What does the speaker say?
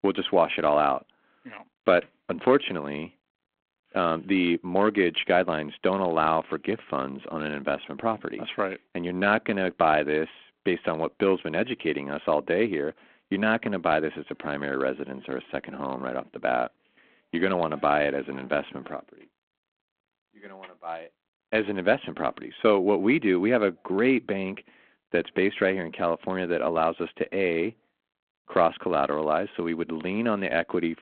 we'll just wash it all out no. but unfortunately, um, the mortgage guidelines don't allow for gift funds on an investment property that's right and you're not going to buy this based on what bill's been educating us all day here you're not going to buy this as a primary residence or a second home right off the bat you're going to want to buy it as an investment property you're going to want to buy it as an investment property so what we do we have a great bank that's based right here in california that allows us to a cross collateralize so we would lean on the equity